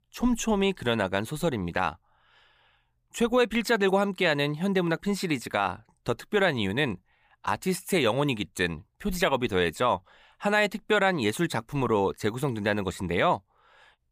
촘촘히 그려나간 소설입니다. 최고의 필자들과 함께하는 현대문학 핀 시리즈가 더 특별한 이유는 아티스트의 영혼이 깃든 표지 작업이 더해져 하나의 특별한 예술 작품으로 재구성된다는 것인데요.